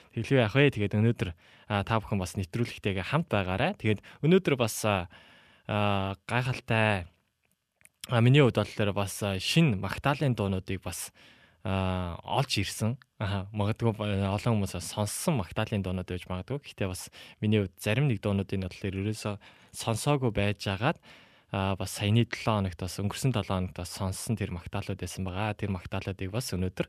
Тэвлээ явах хөө. Тэгээд өнөөдөр аа та бүхэн бас нэтрүүлэхтэйгээ хамт байгаарэ. Тэгээд өнөөдөр бас аа гайхалтай. Аа миний хувьд бол л бас шинэ магтаалын дууноодыг бас аа олж ирсэн. Аа магадгүй олон хүмүүс бас сонссон магтаалын дуунод байж магадгүй. Гэхдээ бас миний хувьд зарим нэг дуунодын нь бодол төрөөс сонсоогүй байж агаат а бас саяны 7 хоногт бас өнгөрсөн 7 хоногт бас сонссон тэр магтаалууд байсан багаа тэр магтаалуудыг бас өнөөдөр